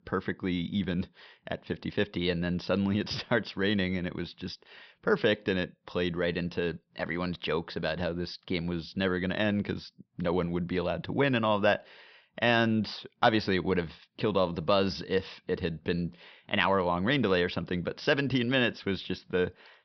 perfectly even at 50 50. And then suddenly it starts raining and it was just perfect. And it played right into everyone's jokes about how this game was never going to end because no one would be allowed to win and all of that. And obviously it would have killed all of the buzz if it had been an hour long rain delay or something. But 17 minutes was just the.